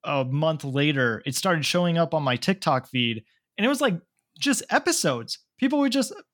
a month later, it started showing up on my TikTok feed, and it was like just episodes. People would just